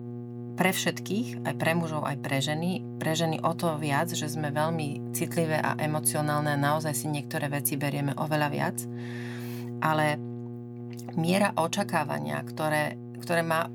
Pre všetkých, aj pre mužov, aj pre ženy. Pre ženy o to viac, že sme veľmi citlivé a emocionálne. Naozaj si niektoré veci berieme oveľa viac. Ale miera očakávania, ktoré, ktoré má